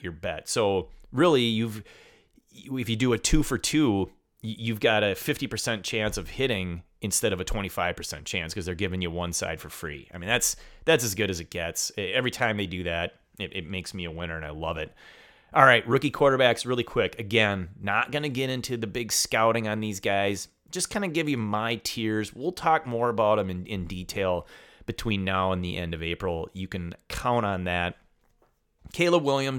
your bet. So really, you've if you do a two for two, you've got a fifty percent chance of hitting instead of a twenty five percent chance because they're giving you one side for free. I mean, that's that's as good as it gets. Every time they do that, it, it makes me a winner, and I love it. All right, rookie quarterbacks, really quick. Again, not gonna get into the big scouting on these guys. Just kind of give you my tiers. We'll talk more about them in, in detail between now and the end of April you can count on that Caleb